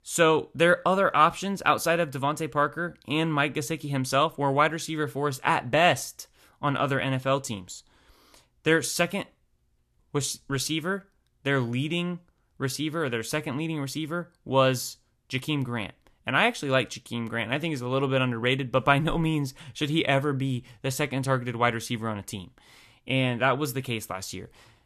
So, there are other options outside of Devonte Parker and Mike Gesicki himself were wide receiver for us at best on other NFL teams. Their second was receiver, their leading receiver or their second leading receiver was Jakeem Grant. And I actually like Ja'Keem Grant. I think he's a little bit underrated, but by no means should he ever be the second targeted wide receiver on a team. And that was the case last year.